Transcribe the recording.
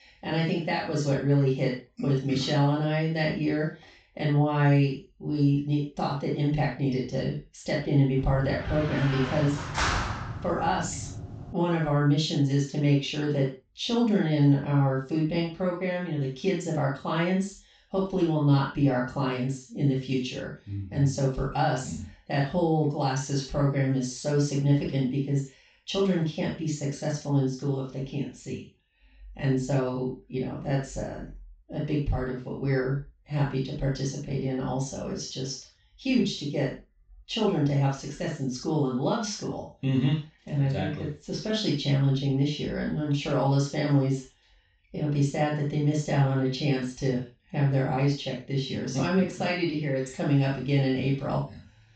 and i think that was what really hit with michelle and i that year and why we need, thought that Impact needed to step in and be part of that program because for us, one of our missions is to make sure that children in our food bank program, you know, the kids of our clients, hopefully will not be our clients in the future. Mm-hmm. And so for us, mm-hmm. that whole glasses program is so significant because children can't be successful in school if they can't see. And so, you know, that's a, a big part of what we're. Happy to participate in. Also, it's just huge to get children to have success in school and love school. Mm-hmm. And I exactly. think it's especially challenging this year. And I'm sure all those families, it'll be sad that they missed out on a chance to have their eyes checked this year. So I'm excited to hear it's coming up again in April.